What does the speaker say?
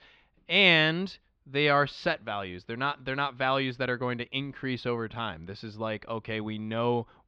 and they are set values they're not they're not values that are going to increase over time this is like okay we know